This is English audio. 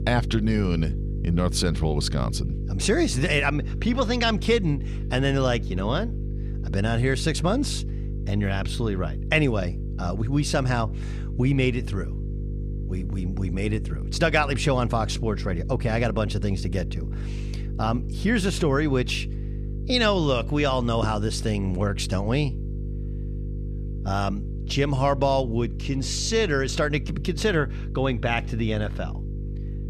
afternoon in north central Wisconsin. I'm serious. I'm, people think I'm kidding. And then they're like, you know what? I've been out here six months, and you're absolutely right. Anyway, uh, we, we somehow we made it through. We we, we made it through. It's Doug Gottlieb show on Fox Sports Radio. Okay, I got a bunch of things to get to. Um, here's a story, which you know, look, we all know how this thing works, don't we? Um, Jim Harbaugh would consider is starting to consider going back to the NFL.